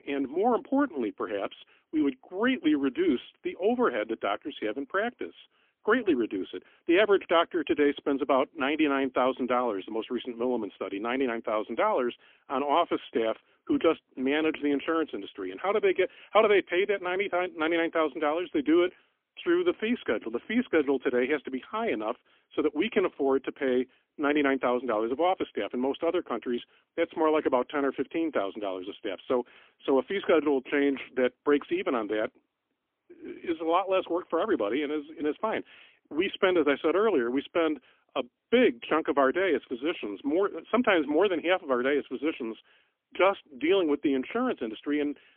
and more importantly perhaps we would greatly reduce the overhead that doctors have in practice greatly reduce it the average doctor today spends about 99000 dollars the most recent Milliman study 99000 dollars on office staff who just manage the insurance industry and how do they get how do they pay that 90, 99000 dollars they do it through the fee schedule the fee schedule today has to be high enough so that we can afford to pay 99000 dollars of office staff in most other countries that's more like about 10 or 15000 dollars of staff so so a fee schedule change that breaks even on that is a lot less work for everybody and is and is fine. We spend as I said earlier, we spend a big chunk of our day as physicians, more sometimes more than half of our day as physicians just dealing with the insurance industry and